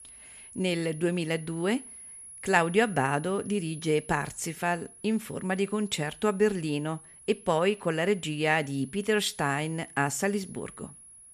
Nel 2002 Claudio Abbado dirige Parsifal in forma di concerto a Berlino e poi, con la regia di Peter Stein, a Salisburgo.